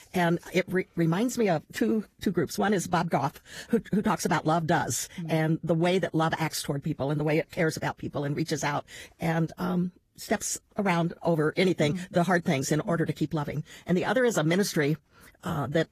And it re- reminds me of two two groups. One is Bob Goff, who who talks about love does mm-hmm. and the way that love acts toward people and the way it cares about people and reaches out and um, steps. Around over anything, mm. the hard things in order to keep loving, and the other is a ministry uh, that